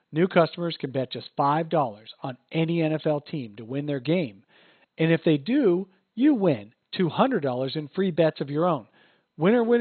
New customers can bet just $5 on any NFL team to win their game. And if they do, you win $200 in free bets of your own. Winner,